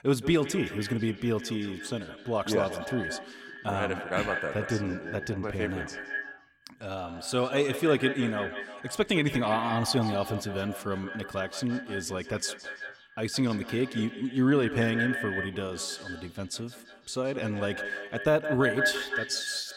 it was blt he was going to be a blt center blocks yeah. lobs and threes right, um, i forgot about that that That's didn't a, that didn't pan favorites. out um, so I, I feel like it. You know, expecting anything honestly on the offensive end from Nick Claxton is like that's icing on the cake. You are really paying him for what he does on the defensive side, and like at that rate, that's